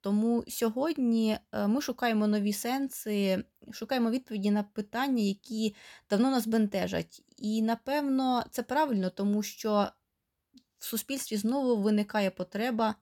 Тому сьогодні ми шукаємо нові сенси, шукаємо відповіді на питання, які давно нас бентежать. І напевно це правильно, тому що в суспільстві знову виникає потреба